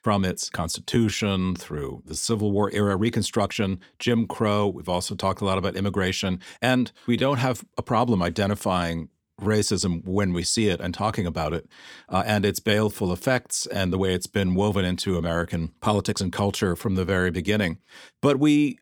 from its constitution through the Civil War era, Reconstruction, Jim Crow. We've also talked a lot about immigration. And we don't have a problem identifying racism when we see it and talking about it uh, and its baleful effects and the way it's been woven into American politics and culture from the very beginning. But we,